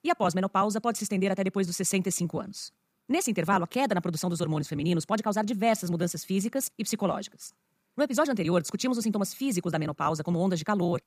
e a pós-menopausa pode se estender até depois dos 65 anos. Nesse intervalo, a queda na produção dos hormônios femininos pode causar diversas mudanças físicas e psicológicas. No episódio anterior, discutimos os sintomas físicos da menopausa, como ondas de calor,